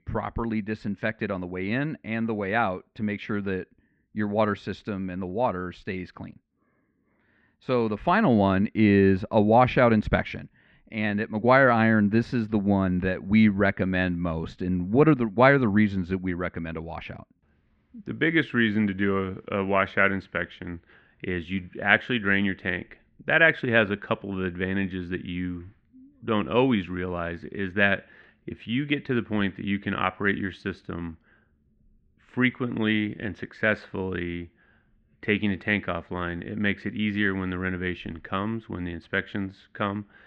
properly disinfected on the way in and the way out to make sure that your water system and the water stays clean so the final one is a washout inspection and at mcguire iron this is the one that we recommend most and what are the why are the reasons that we recommend a washout the biggest reason to do a, a washout inspection is you actually drain your tank that actually has a couple of advantages that you don't always realize is that if you get to the point that you can operate your system frequently and successfully taking a tank offline it makes it easier when the renovation comes when the inspections come